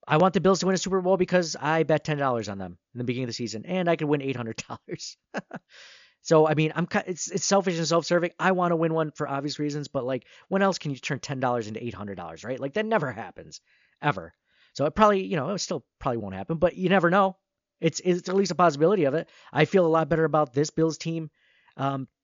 I want the Bills to win a Super Bowl because I bet ten dollars on them in the beginning of the season, and I could win eight hundred dollars. so I mean, I'm kind of, it's it's selfish and self-serving. I want to win one for obvious reasons, but like, when else can you turn ten dollars into eight hundred dollars? Right? Like that never happens, ever. So it probably, you know, it still probably won't happen. But you never know. It's it's at least a possibility of it. I feel a lot better about this Bills team. Um,